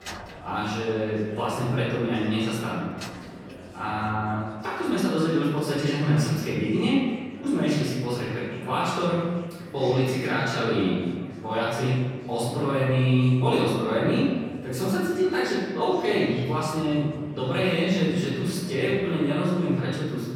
a že vlastne preto mi ani nezastanú. A takto sme sa dozvedeli v podstate, že sme v srbskej dedine. Už sme išli si pozrieť pekne kláštor. Po ulici kráčali bojaci, ozbrojení. Boli ozbrojení. Tak som sa cítil tak, že OK, že vlastne dobre je, že, že tu ste, úplne nerozumiem, prečo tu,